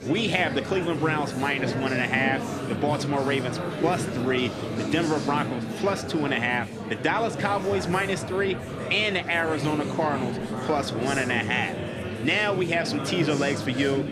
we have the Cleveland Browns minus one and a half, the Baltimore Ravens plus three, the Denver Broncos plus two and a half, the Dallas Cowboys minus three, and the Arizona Cardinals plus one and a half. Now we have some teaser legs for you.